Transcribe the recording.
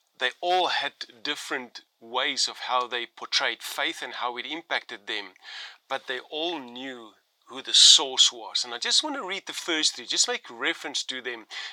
they all had different ways of how they portrayed faith and how it impacted them, but they all knew who the source was. And I just want to read the first three, just make reference to them